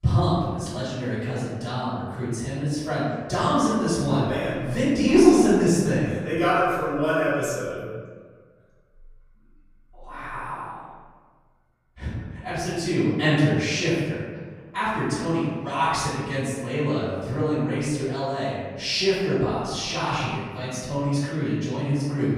pumped when his legendary cousin Dom recruits him and his friend. Dom's in this one. Oh, man. Vin Diesel's in this thing. they got him for one episode. Wow. Episode 2 Enter Shifter. After Tony rocks it against Layla in a thrilling race through LA, Shifter boss Shashi invites Tony's crew to join his group